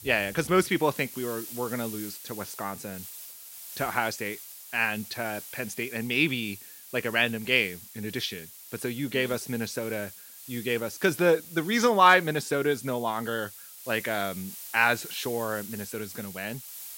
Yeah, because yeah. most people think we were we're gonna lose to Wisconsin, to Ohio State, and to Penn State, and maybe like a random game in addition. But so you mm-hmm. gave us Minnesota, you gave us because the the reason why Minnesota is no longer like um as sure Minnesota is gonna win